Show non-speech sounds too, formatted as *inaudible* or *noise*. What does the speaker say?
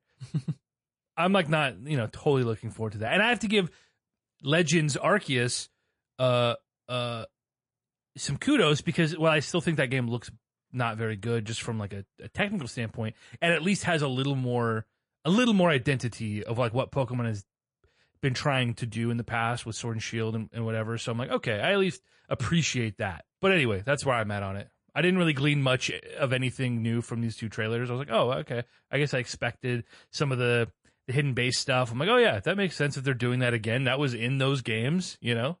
*laughs* I'm like not you know totally looking forward to that, and I have to give Legends Arceus uh, uh, some kudos because well I still think that game looks not very good just from like a, a technical standpoint, and at least has a little more a little more identity of like what Pokemon has been trying to do in the past with Sword and Shield and, and whatever. So I'm like okay, I at least appreciate that. But anyway, that's where I'm at on it. I didn't really glean much of anything new from these two trailers. I was like, oh, okay. I guess I expected some of the hidden base stuff. I'm like, oh, yeah, that makes sense if they're doing that again. That was in those games, you know?